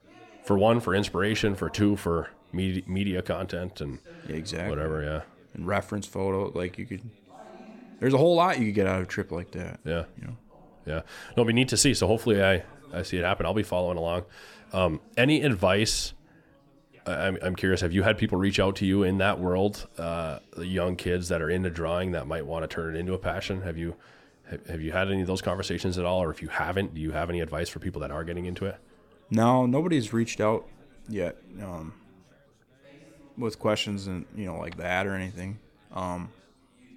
For one, for inspiration. For two, for media media content and yeah, exactly whatever. Yeah, and reference photo. Like you could. There's a whole lot you could get out of a trip like that. Yeah, you know. Yeah. No, we need to see, so hopefully I, I see it happen. I'll be following along. Um, any advice? I, I'm, I'm curious, have you had people reach out to you in that world? Uh, the young kids that are into drawing that might want to turn it into a passion? Have you have, have you had any of those conversations at all? Or if you haven't, do you have any advice for people that are getting into it? No, nobody's reached out yet, um, with questions and you know, like that or anything. Um